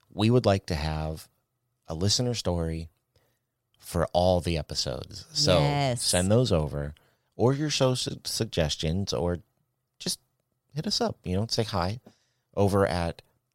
We would like to have a listener story for all the episodes. So yes. send those over or your show su- suggestions or just hit us up, you know, say hi. Over at